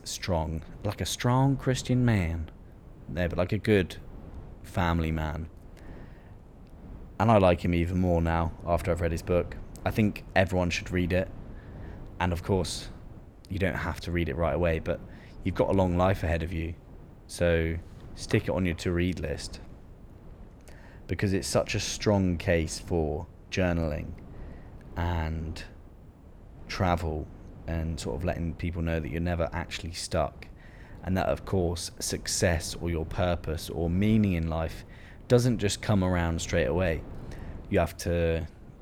strong, like a strong Christian man. There, yeah, but like a good family man, and I like him even more now after I've read his book. I think everyone should read it. And of course, you don't have to read it right away, but you've got a long life ahead of you. So stick it on your to read list because it's such a strong case for journaling and travel and sort of letting people know that you're never actually stuck. And that, of course, success or your purpose or meaning in life doesn't just come around straight away. You have to